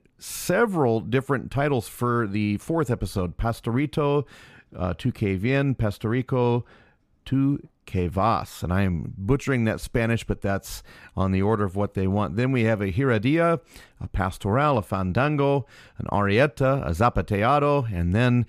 several different titles for the fourth episode Pastorito, uh, Tu que Pastorico, Tu que vas. And I am butchering that Spanish, but that's on the order of what they want. Then we have a Jiradilla, a Pastoral, a Fandango, an Arieta, a Zapateado, and then